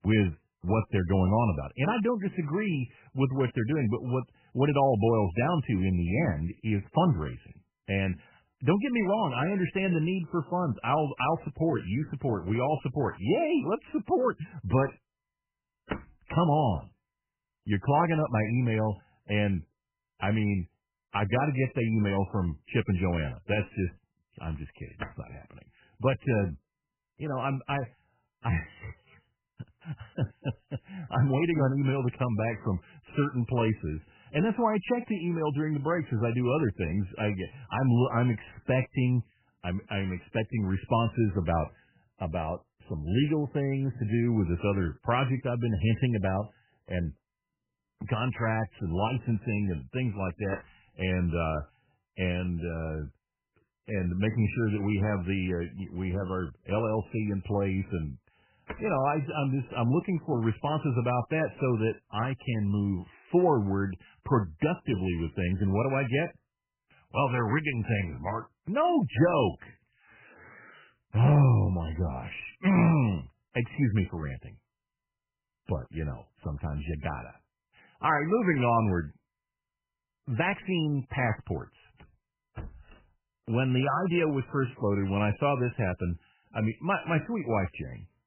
with what they're going on about. And I don't disagree with what they're doing, but what what it all boils down to in the end is fundraising. And don't get me wrong, I understand the need for funds. I'll I'll support, you support, we all support. Yay, let's support. But come on. You're clogging up my email, and I mean, I got to get the email from Chip and Joanna. That's just—I'm just kidding. It's not happening. But uh, you know, I'm—I—I I, I'm waiting on email to come back from certain places, and that's why I check the email during the breaks as I do other things. I i am i am expecting i am expecting responses about about some legal things to do with this other project I've been hinting about, and contracts and licensing and things like that and uh and uh and making sure that we have the uh we have our llc in place and you know i i'm just i'm looking for responses about that so that i can move forward productively with things and what do i get well they're rigging things mark no joke oh my gosh excuse me for ranting but you know sometimes you gotta all right, moving onward. Vaccine passports. When the idea was first floated, when I saw this happen, I mean, my, my sweet wife Jane,